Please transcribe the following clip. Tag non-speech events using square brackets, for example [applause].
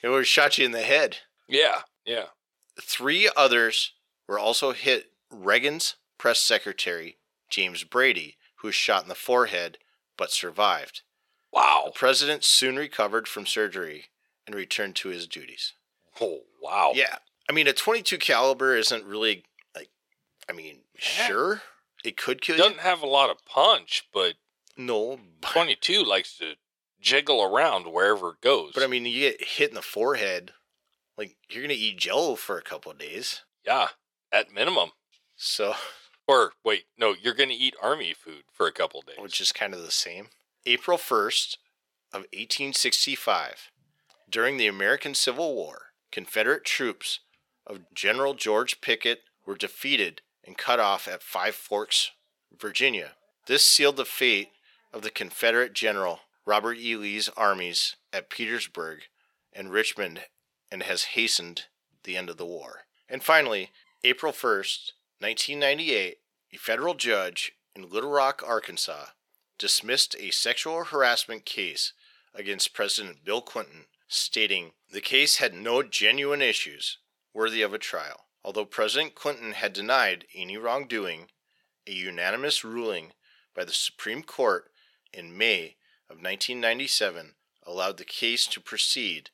it was shot you in the head yeah yeah three others were also hit reagan's press secretary james brady who was shot in the forehead but survived wow The president soon recovered from surgery and returned to his duties oh wow yeah i mean a 22 caliber isn't really like i mean yeah. sure it could kill you it doesn't you. have a lot of punch but no 22 [laughs] likes to Jiggle around wherever it goes, but I mean, you get hit in the forehead, like you're gonna eat jello for a couple of days. Yeah, at minimum. So, or wait, no, you're gonna eat army food for a couple of days, which is kind of the same. April first of eighteen sixty-five, during the American Civil War, Confederate troops of General George Pickett were defeated and cut off at Five Forks, Virginia. This sealed the fate of the Confederate general robert e lee's armies at petersburg and richmond and has hastened the end of the war. and finally april first nineteen ninety eight a federal judge in little rock arkansas dismissed a sexual harassment case against president bill clinton stating the case had no genuine issues worthy of a trial although president clinton had denied any wrongdoing. a unanimous ruling by the supreme court in may. Of nineteen ninety-seven allowed the case to proceed,